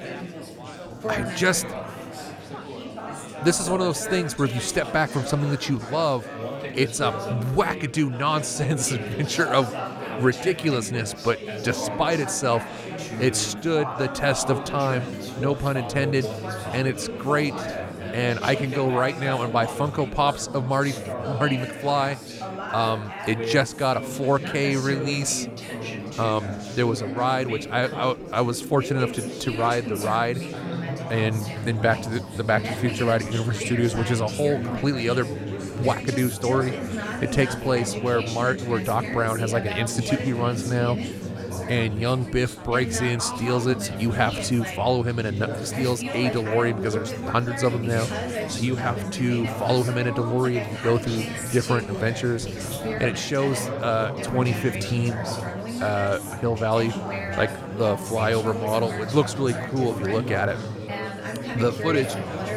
i just this is one of those things where if you step back from something that you love it's a whack a nonsense adventure of ridiculousness but despite itself it stood the test of time no pun intended and it's great and i can go right now and buy funko pops of marty marty mcfly um, it just got a four K release. Um, there was a ride which I, I I was fortunate enough to to ride the ride, and in Back to the, the Back to the Future ride at Universal Studios, which is a whole completely other wackadoo story. It takes place where Mart, where Doc Brown has like an institute he runs now. And young Biff breaks in, steals it. So you have to follow him in a steals a Delorean because there's hundreds of them now. So you have to follow him in a Delorean, and you go through different adventures. And it shows uh, 2015 uh, Hill Valley, like the flyover model. It looks really cool if you look at it. The footage